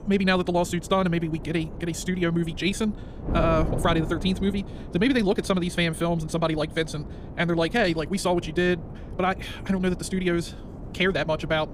maybe now that the lawsuit's done, and maybe we get a get a studio movie, Jason. Uh, well, Friday the Thirteenth movie. That maybe they look at some of these fan films and somebody like Vincent, and they're like, "Hey, like we saw what you did," but I, I don't know that the studios care that much about